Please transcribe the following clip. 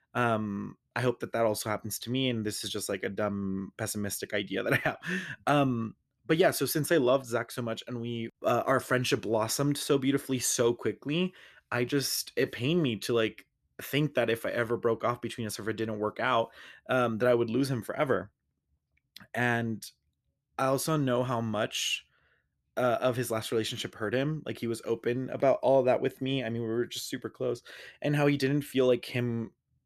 Um... I hope that that also happens to me. And this is just like a dumb, pessimistic idea that I have. Um, but yeah, so since I loved Zach so much and we uh our friendship blossomed so beautifully so quickly, I just it pained me to like think that if I ever broke off between us or if it didn't work out, um, that I would lose him forever. And I also know how much uh of his last relationship hurt him. Like he was open about all that with me. I mean, we were just super close and how he didn't feel like him.